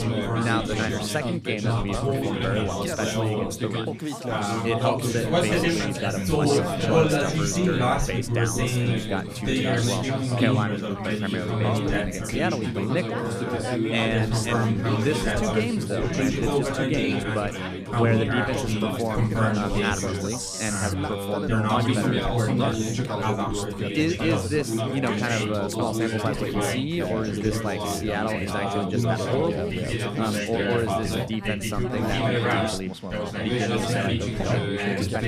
now the Niners' second game that we've performed very well, especially against the run. It helps that basically you've got a bunch of run stuffers during your base downs, and you've got two teams. Well, Carolina, we played primarily base, but then against Seattle, we played nickel. And, and this is two games though, granted, it's just two games, but where the defense has performed, um, admirably and has performed much better against the run is, is this, you know, kind of a small sample size, wait and see, or is this like Seattle is actually just that horrible. Um, or, or is this defense something that we can actually begin to say like, okay, we should